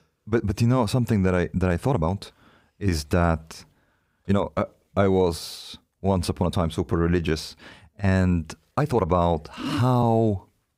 Men du vet, något som jag tänkte på är att jag en gång i religious and I thought about how